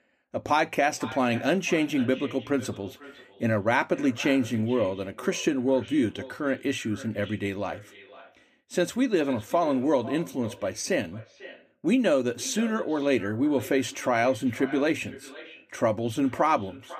a podcast applying unchanging biblical principles in a rapidly changing world and a Christian worldview to current issues in everyday life. Since we live in a fallen world influenced by sin, we know that sooner or later we will face trials and tribulations, troubles and problems,